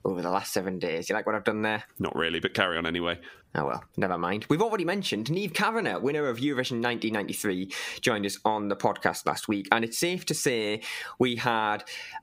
Over the last seven days. You like what I've done there? Not really, but carry on anyway. Oh well, never mind. We've already mentioned Neve Kavanagh, winner of Eurovision 1993, joined us on the podcast last week. And it's safe to say we had